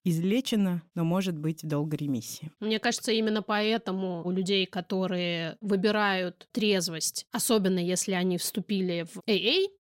излечена, но может быть долгой ремиссии. Мне кажется, именно поэтому у людей, которые выбирают трезвость, особенно если они в вступили в AA